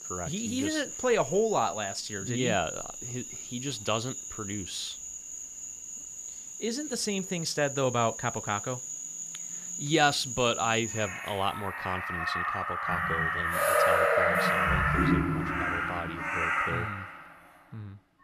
correctly, he, he, he just, didn't play a whole lot last year. Did yeah, he he just doesn't produce. Isn't the same thing said though about Kapokko? Yes, but I have a lot more confidence in Kapokko than Vitali Kravtsov. I think there's a much better body of work there. Mm.